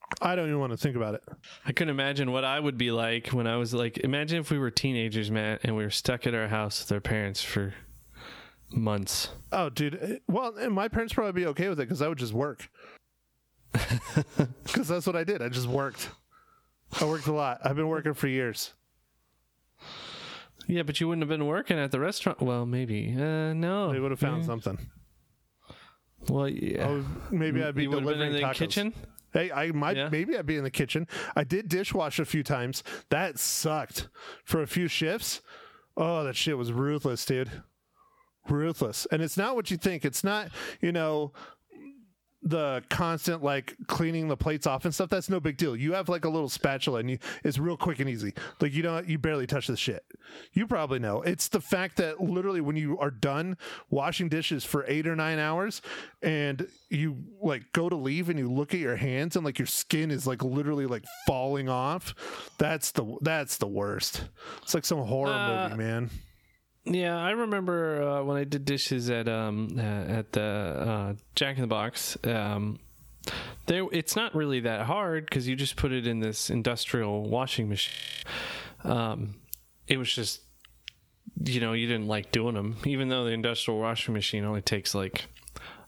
I don't even want to think about it. I couldn't imagine what I would be like when I was like imagine if we were teenagers, Matt, and we were stuck at our house with our parents for months. Oh dude. Well, my parents would probably be okay with it because I would just work. Because that's what I did. I just worked. I worked a lot. I've been working for years. Yeah, but you wouldn't have been working at the restaurant. Well, maybe. Uh, no. They would have found yeah. something. Well, yeah. oh, maybe I'd be you delivering have been in the tacos. kitchen. Hey, I might, yeah. maybe I'd be in the kitchen. I did dishwash a few times. That sucked for a few shifts. Oh, that shit was ruthless, dude. Ruthless. And it's not what you think. It's not, you know, the constant like cleaning the plates off and stuff. That's no big deal. You have like a little spatula and you, it's real quick and easy. Like, you don't, you barely touch the shit. You probably know. It's the fact that literally when you are done washing dishes for eight or nine hours, and you like go to leave and you look at your hands and like your skin is like literally like falling off that's the that's the worst it's like some horror uh, movie man yeah i remember uh, when i did dishes at um at the uh jack in the box um there it's not really that hard because you just put it in this industrial washing machine um it was just you know you didn't like doing them even though the industrial washing machine only takes like